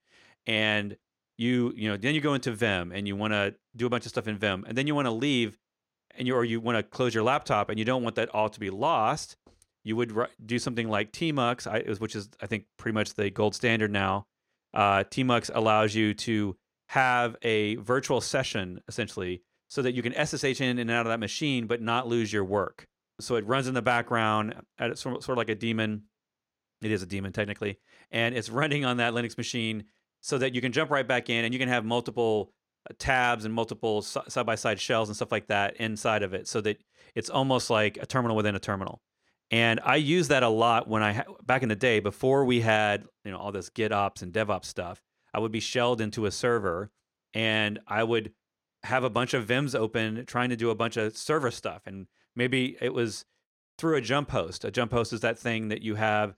and you, you know, then you go into Vim and you want to do a bunch of stuff in Vim, and then you want to leave and you, or you want to close your laptop and you don't want that all to be lost, you would r- do something like TMUX, I, which is, I think pretty much the gold standard now. Uh, TMUX allows you to have a virtual session essentially, so that you can SSH in and out of that machine, but not lose your work so it runs in the background at sort of like a demon. it is a demon technically and it's running on that linux machine so that you can jump right back in and you can have multiple tabs and multiple side by side shells and stuff like that inside of it so that it's almost like a terminal within a terminal and i use that a lot when i back in the day before we had you know all this gitops and devops stuff i would be shelled into a server and i would have a bunch of vims open trying to do a bunch of server stuff and maybe it was through a jump host a jump host is that thing that you have